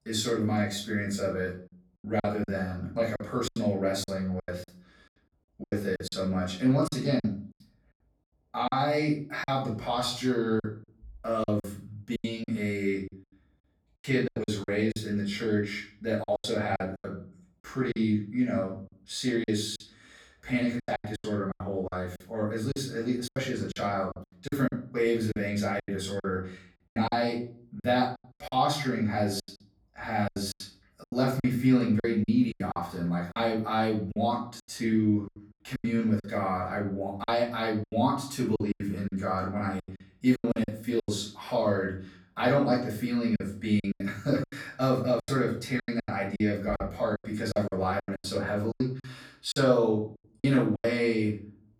is sort of my experience of it rather than like a personal wrestling with with it so much and once again i have the posture of being a kid that was raised in the church that also had a pretty you know serious panic attack disorder my whole life or at least, at least especially as a child different waves of anxiety disorder and i that posturing has has left me feeling very needy often like i i want to commune with god i want i i want to believe in god when i even when it feels hard i don't like the feeling of being of, of sort of tearing that idea of god apart because i've relied on it so heavily so in a way